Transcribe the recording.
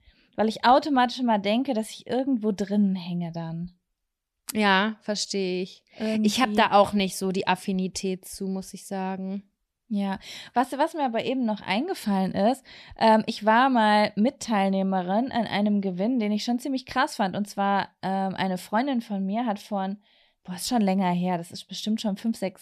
weil ich automatisch mal denke, dass ich irgendwo drinnen hänge dann. Ja, verstehe ich. Irgendwie ich habe da auch nicht so die Affinität zu, muss ich sagen. Ja. Was, was mir aber eben noch eingefallen ist, ähm, ich war mal Mitteilnehmerin an einem Gewinn, den ich schon ziemlich krass fand. Und zwar, ähm, eine Freundin von mir hat vorhin. Oh, ist schon länger her. Das ist bestimmt schon fünf,